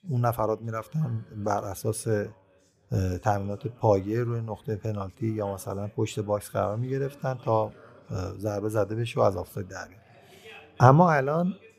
اون نفرات میرفتن بر اساس تمرینات پایه روی نقطه پنالتی یا مثلا پشت باکس قرار میگرفتن تا ضربه زده بشه و از آفساید در اما الان